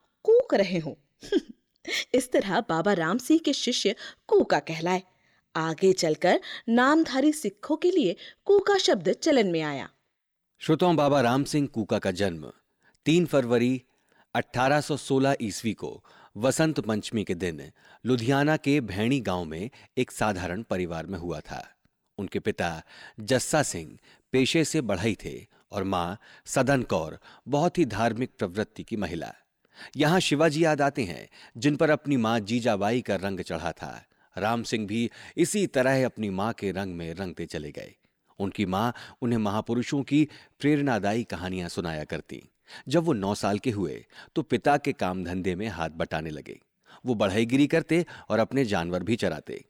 कूक रहे हुँ। हुँ। इस तरह बाबा राम सिंह के शिष्य कूका कहलाए आगे चलकर नामधारी सिखों के लिए कूका शब्द चलन में आया श्रोताओं बाबा राम सिंह कुका का जन्म 3 फरवरी 1816 सौ ईस्वी को वसंत पंचमी के दिन लुधियाना के भैणी गांव में एक साधारण परिवार में हुआ था उनके पिता जस्सा सिंह पेशे से बढ़ई थे और मां सदन कौर बहुत ही धार्मिक प्रवृत्ति की महिला यहां शिवाजी याद आते हैं जिन पर अपनी मां जीजाबाई का रंग चढ़ा था राम भी इसी तरह अपनी मां के रंग में रंगते चले गए उनकी मां उन्हें महापुरुषों की कहानियां सुनाया करती जब वो नौ साल के हुए तो पिता के काम धंधे में हाथ बटाने लगे वो बढ़ाई करते और अपने जानवर भी चराते